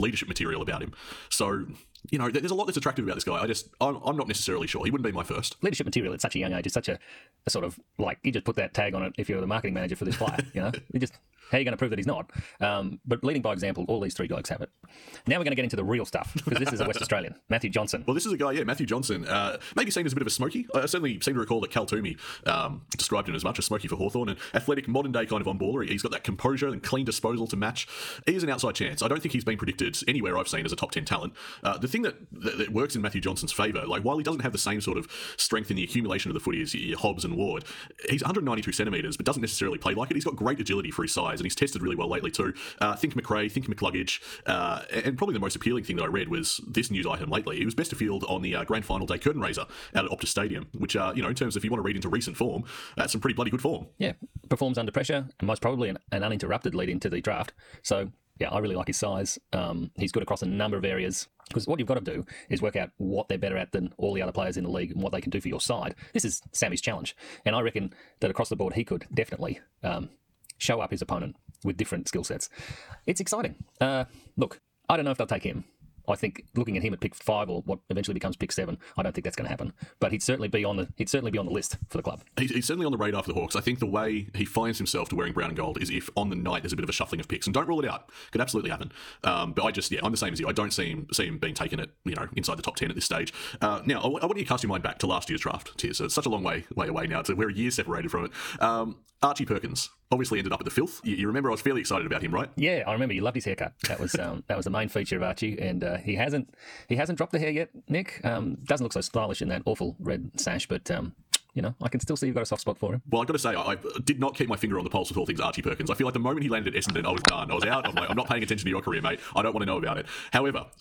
leadership material about him. So, you know, there's a lot that's attractive about this guy. I just, I'm, I'm not necessarily sure he wouldn't be my first leadership material at such a young age. Is such a, a sort of like you just put that tag on it if you're the marketing manager for this player, you know? You just how are you going to prove that he's not? Um, but leading by example, all these three guys have it. Now we're going to get into the real stuff because this is a West Australian, Matthew Johnson. Well, this is a guy, yeah, Matthew Johnson. Uh, maybe seen as a bit of a smoky. I certainly seem to recall that Cal Toomey um, described him as much a smoky for Hawthorne, an athletic, modern day kind of on baller. He's got that composure and clean disposal to match. He is an outside chance. I don't think he's been predicted anywhere I've seen as a top 10 talent. Uh, the thing that, that that works in Matthew Johnson's favour, like while he doesn't have the same sort of strength in the accumulation of the footy as Hobbs and Ward, he's 192 centimetres, but doesn't necessarily play like it. He's got great agility for his size, and he's tested really well lately too. Uh, think McRae, think McLuggage, uh, and probably the most appealing thing that I read was this news item lately. It was best of field on the uh, grand final day curtain raiser out at Optus Stadium, which, uh, you know, in terms of if you want to read into recent form, that's uh, some pretty bloody good form. Yeah, performs under pressure, and most probably an, an uninterrupted lead into the draft. So, yeah, I really like his size. Um, He's good across a number of areas because what you've got to do is work out what they're better at than all the other players in the league and what they can do for your side. This is Sammy's challenge. And I reckon... That across the board he could definitely um, show up his opponent with different skill sets. It's exciting. Uh, look, I don't know if they'll take him. I think looking at him at pick five or what eventually becomes pick seven, I don't think that's going to happen. But he'd certainly be on the he'd certainly be on the list for the club he's certainly on the radar for the hawks. i think the way he finds himself to wearing brown and gold is if on the night there's a bit of a shuffling of picks, and don't rule it out. could absolutely happen. Um, but i just, yeah, i'm the same as you. i don't see him, see him being taken at, you know, inside the top 10 at this stage. Uh, now, I, w- I want you to cast your mind back to last year's draft, tears. So it's such a long way, way away now. It's a, we're a year separated from it. Um, archie perkins. Obviously ended up at the filth. You, you remember, I was fairly excited about him, right? Yeah, I remember. You loved his haircut. That was um, that was the main feature of Archie, and uh, he hasn't he hasn't dropped the hair yet. Nick um, doesn't look so stylish in that awful red sash, but. Um, you know i can still see you've got a soft spot for him well i've got to say i, I did not keep my finger on the pulse of all things archie perkins i feel like the moment he landed at essendon i was done i was out of my i'm not paying attention to your career mate i don't want to know about it however